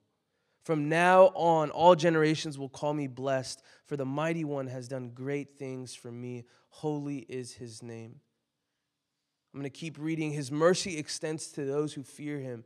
From now on, all generations will call me blessed, for the Mighty One has done great things for me. Holy is his name. I'm going to keep reading. His mercy extends to those who fear him.